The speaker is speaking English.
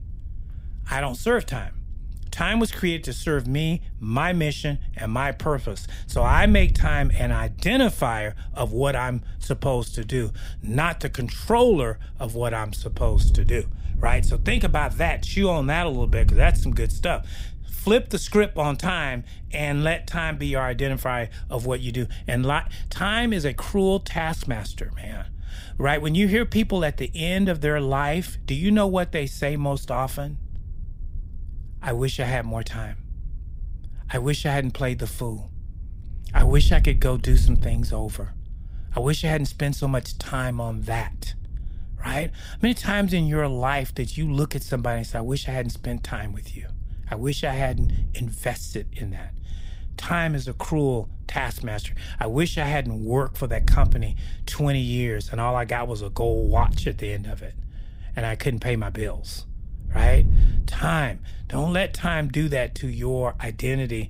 I don't serve time. Time was created to serve me, my mission, and my purpose. So I make time an identifier of what I'm supposed to do, not the controller of what I'm supposed to do. Right. So think about that. Chew on that a little bit because that's some good stuff. Flip the script on time and let time be your identifier of what you do. And li- time is a cruel taskmaster, man. Right. When you hear people at the end of their life, do you know what they say most often? I wish I had more time. I wish I hadn't played the fool. I wish I could go do some things over. I wish I hadn't spent so much time on that right many times in your life that you look at somebody and say i wish i hadn't spent time with you i wish i hadn't invested in that time is a cruel taskmaster i wish i hadn't worked for that company 20 years and all i got was a gold watch at the end of it and i couldn't pay my bills right time don't let time do that to your identity